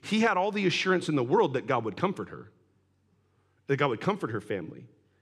He had all the assurance in the world that God would comfort her, that God would comfort her family.